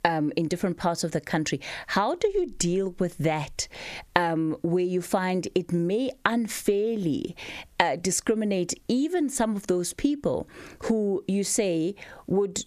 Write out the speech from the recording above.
um, in different parts of the country. How do you deal with that, um, where you find it may unfairly? Uh, discriminate even some of those people who you say would